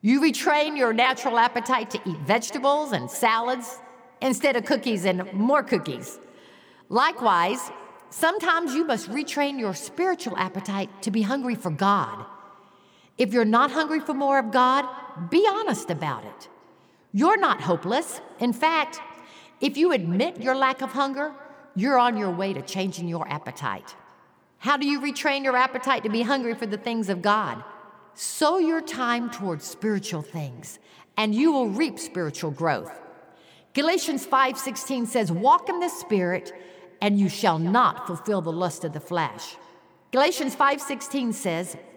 You retrain your natural appetite to eat vegetables and salads instead of cookies and more cookies. Likewise, sometimes you must retrain your spiritual appetite to be hungry for God. If you're not hungry for more of God, be honest about it. You're not hopeless. In fact, if you admit your lack of hunger, you're on your way to changing your appetite. How do you retrain your appetite to be hungry for the things of God? Sow your time towards spiritual things, and you will reap spiritual growth. Galatians 5:16 says, "Walk in the spirit, and you shall not fulfill the lust of the flesh." Galatians 5:16 says,